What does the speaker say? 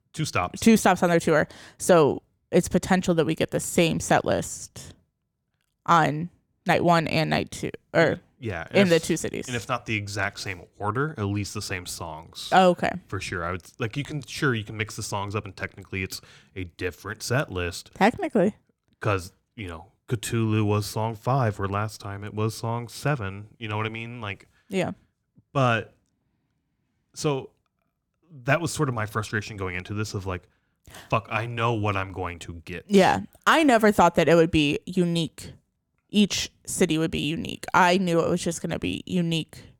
two stops. Two stops on their tour. So it's potential that we get the same set list on night 1 and night 2 or yeah, in and the if, two cities. And if not the exact same order, at least the same songs. Okay. For sure. I would like you can sure you can mix the songs up and technically it's a different set list. Technically. Cuz you know Cthulhu was song five, where last time it was song seven. You know what I mean? Like, yeah. But so that was sort of my frustration going into this, of like, fuck, I know what I'm going to get. Yeah. I never thought that it would be unique. Each city would be unique. I knew it was just going to be unique.